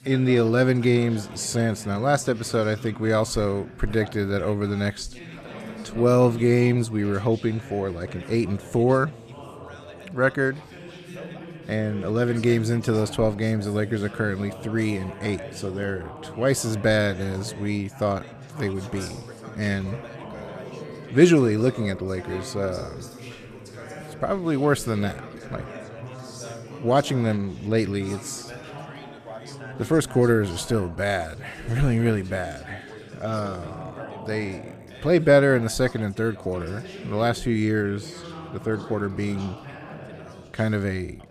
in the 11 games since now last episode I think we also predicted that over the next 12 games we were hoping for like an eight and four record and 11 games into those 12 games, the Lakers are currently three and eight, so they're twice as bad as we thought they would be. And visually looking at the Lakers, um, it's probably worse than that. Like watching them lately, it's the first quarters are still bad. Really, really bad. Um, they play better in the second and third quarter. In the last few years, the third quarter being kind of a,